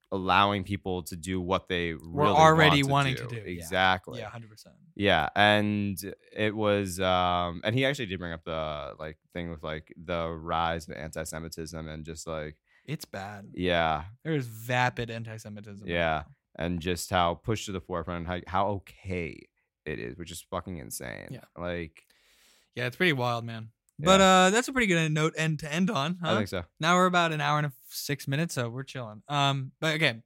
Allowing people to do what they were really already want to wanting do. to do exactly, yeah, 100%. Yeah, and it was, um, and he actually did bring up the like thing with like the rise of anti Semitism and just like it's bad, yeah, there's vapid anti Semitism, yeah, right and just how pushed to the forefront, how how okay it is, which is fucking insane, yeah, like, yeah, it's pretty wild, man. Yeah. But uh, that's a pretty good a note, end to end on. Huh? I think so. Now we're about an hour and a f- six minutes, so we're chilling. Um, but again,